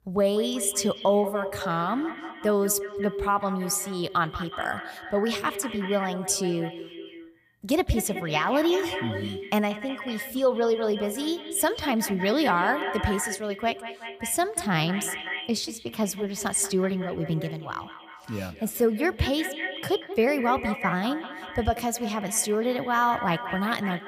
ways to overcome those the problem you see on paper but we have to be willing to get a piece of reality mm-hmm. and i think we feel really really busy sometimes we really are the pace is really quick but sometimes it's just because we're just not stewarding what we've been given well yeah and so your pace could very well be fine, but because we haven't stewarded it well, like we're not in our